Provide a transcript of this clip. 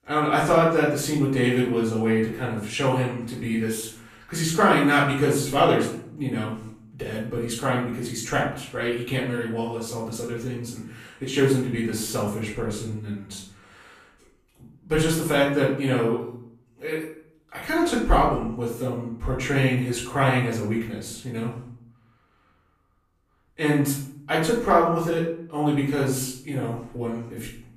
I don't know. I thought that the scene with David was a way to kind of show him to be this... Because he's crying not because his father's, you know, dead, but he's crying because he's trapped, right? He can't marry Wallace, all these other things, and it shows him to be this selfish person, and... But just the fact that, you know... It, I kind of took problem with them um, portraying his crying as a weakness, you know. And I took problem with it only because, you know, one if